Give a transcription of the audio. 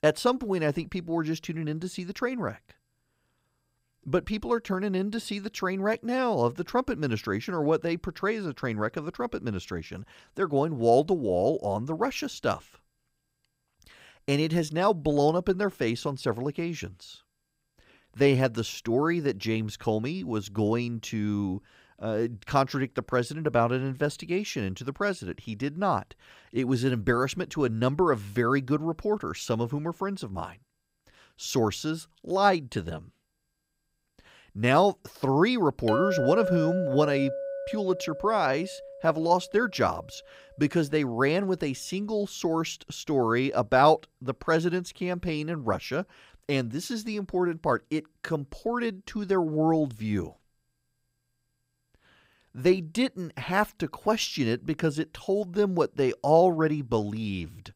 At some point, I think people were just tuning in to see the train wreck. But people are turning in to see the train wreck now of the Trump administration or what they portray as a train wreck of the Trump administration. They're going wall to wall on the Russia stuff. And it has now blown up in their face on several occasions. They had the story that James Comey was going to. Uh, contradict the president about an investigation into the president. He did not. It was an embarrassment to a number of very good reporters, some of whom are friends of mine. Sources lied to them. Now, three reporters, one of whom won a Pulitzer Prize, have lost their jobs because they ran with a single sourced story about the president's campaign in Russia. And this is the important part it comported to their worldview. They didn't have to question it because it told them what they already believed.